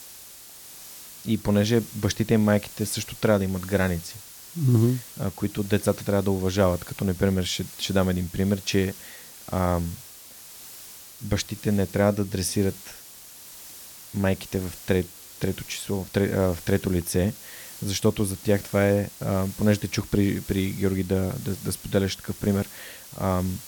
И понеже бащите и майките също трябва да имат граници, mm-hmm. които децата трябва да уважават. Като, например, ще, ще дам един пример, че а, бащите не трябва да дресират майките в, тре, трето число, в, тре, а, в трето лице, защото за тях това е. А, понеже те чух при, при Георги да, да, да споделяш такъв пример, а,